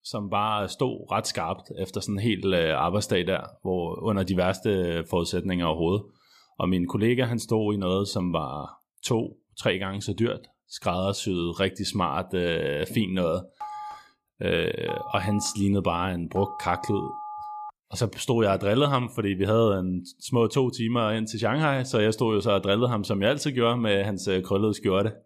som bare stod ret skarpt efter sådan en hel arbejdsdag der, hvor under de værste forudsætninger overhovedet. Og min kollega, han stod i noget, som var to-tre gange så dyrt. skræddersyet rigtig smart, øh, fin noget. Øh, og han lignede bare en brugt kakled. Og så stod jeg og drillede ham, fordi vi havde en små to timer ind til Shanghai. Så jeg stod jo så og drillede ham, som jeg altid gjorde med hans krøllede skjorte.